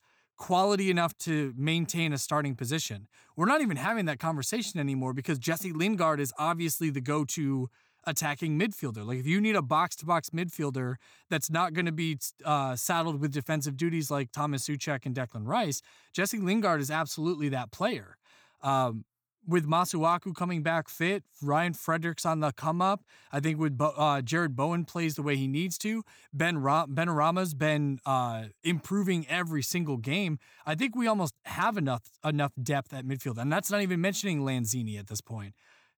quality enough to maintain a starting position. We're not even having that conversation anymore because Jesse Lingard is obviously the go-to Attacking midfielder. Like, if you need a box-to-box midfielder that's not going to be uh, saddled with defensive duties, like Thomas Suchak and Declan Rice, Jesse Lingard is absolutely that player. Um, with Masuaku coming back fit, Ryan Fredericks on the come up. I think with Bo- uh, Jared Bowen plays the way he needs to. Ben Ra- Ben Rama's been uh, improving every single game. I think we almost have enough enough depth at midfield, and that's not even mentioning Lanzini at this point.